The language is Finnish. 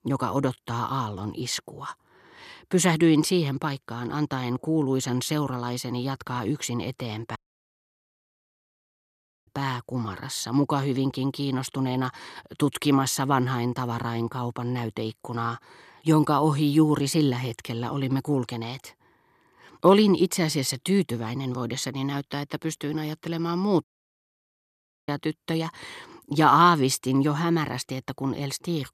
joka odottaa aallon iskua. Pysähdyin siihen paikkaan, antaen kuuluisan seuralaiseni jatkaa yksin eteenpäin pääkumarassa, muka hyvinkin kiinnostuneena tutkimassa vanhain tavarain kaupan näyteikkunaa, jonka ohi juuri sillä hetkellä olimme kulkeneet. Olin itse asiassa tyytyväinen voidessani näyttää, että pystyin ajattelemaan muutakin nuoria tyttöjä. Ja aavistin jo hämärästi, että kun Elstir